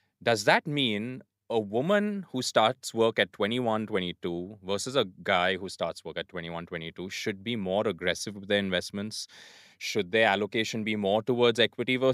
Does that mean? A woman who starts work at 21, 22 versus a guy who starts work at 21, 22 should be more aggressive with their investments? Should their allocation be more towards equity